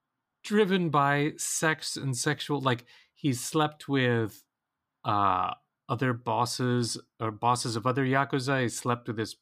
driven by sex and sexual like he's slept with uh other bosses or bosses of other Yakuza. He slept with his